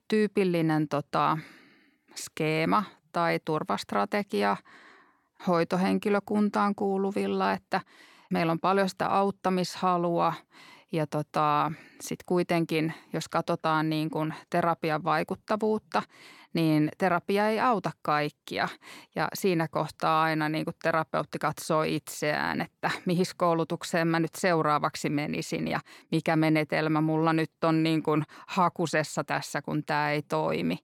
tyypillinen tota skeema tai turvastrategia hoitohenkilökuntaan kuuluvilla, että meillä on paljon sitä auttamishalua. Ja tota, sitten kuitenkin, jos katsotaan niin kun terapian vaikuttavuutta, niin terapia ei auta kaikkia. Ja siinä kohtaa aina niin kun terapeutti katsoo itseään, että mihin koulutukseen mä nyt seuraavaksi menisin ja mikä menetelmä mulla nyt on niin kun hakusessa tässä, kun tämä ei toimi.